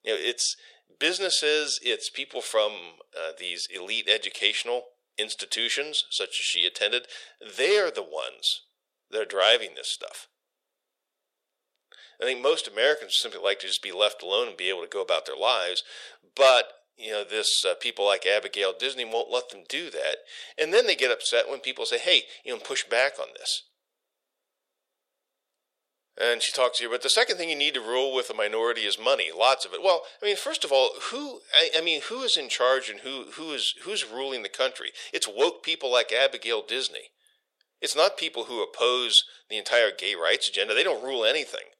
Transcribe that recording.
You know, it's Businesses, it's people from uh, these elite educational institutions, such as she attended, they are the ones that are driving this stuff. I think most Americans simply like to just be left alone and be able to go about their lives. But, you know, this uh, people like Abigail Disney won't let them do that. And then they get upset when people say, hey, you know, push back on this. And she talks here, but the second thing you need to rule with a minority is money, lots of it. Well, I mean, first of all, who? I, I mean, who is in charge and who who is who's ruling the country? It's woke people like Abigail Disney. It's not people who oppose the entire gay rights agenda. They don't rule anything.